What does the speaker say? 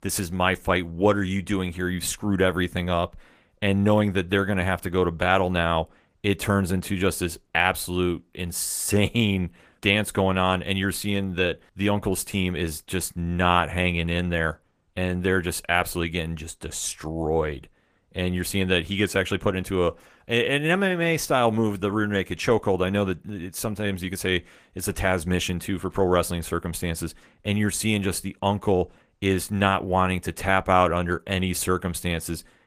This is my fight. What are you doing here? You've screwed everything up. And knowing that they're going to have to go to battle now, it turns into just this absolute insane dance going on. And you're seeing that the uncle's team is just not hanging in there, and they're just absolutely getting just destroyed and you're seeing that he gets actually put into a an MMA-style move, the rear naked chokehold. I know that it's sometimes you could say it's a Taz mission, too, for pro wrestling circumstances, and you're seeing just the uncle is not wanting to tap out under any circumstances,